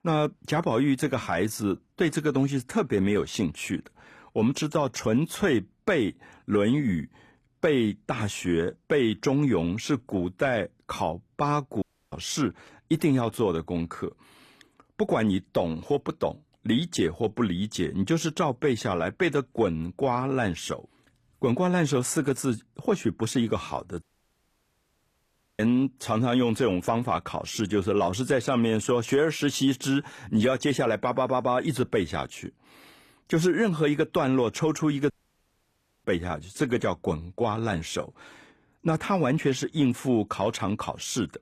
那贾宝玉这个孩子对这个东西是特别没有兴趣的。我们知道，纯粹背《论语》。背大学、背中庸是古代考八股考试一定要做的功课，不管你懂或不懂，理解或不理解，你就是照背下来，背得滚瓜烂熟。滚瓜烂熟四个字或许不是一个好的前常常用这种方法考试，就是老师在上面说“学而时习之”，你就要接下来叭叭叭叭一直背下去。就是任何一个段落抽出一个背下去，这个叫滚瓜烂熟。那它完全是应付考场考试的